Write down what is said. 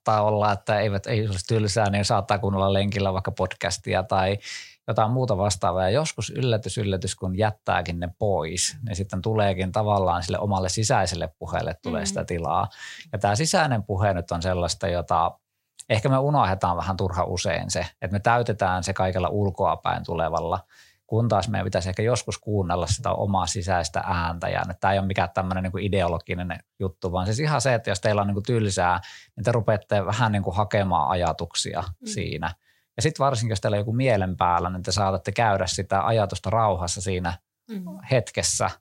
olla, että eivät, ei, ei siis tylsää, niin saattaa kuunnella lenkillä vaikka podcastia tai jotain muuta vastaavaa, ja joskus yllätys, yllätys, kun jättääkin ne pois, niin sitten tuleekin tavallaan sille omalle sisäiselle puheelle tulee mm-hmm. sitä tilaa. Ja tämä sisäinen puhe nyt on sellaista, jota ehkä me unohdetaan vähän turha usein se, että me täytetään se kaikilla ulkoapäin tulevalla kun taas Meidän pitäisi ehkä joskus kuunnella sitä omaa sisäistä ääntä, ja tämä ei ole mikään tämmöinen niinku ideologinen juttu, vaan se siis ihan se, että jos teillä on niinku tylsää, niin te rupeatte vähän niinku hakemaan ajatuksia mm-hmm. siinä, ja sitten varsinkin, jos teillä on joku mielen päällä, niin te saatatte käydä sitä ajatusta rauhassa siinä hetkessä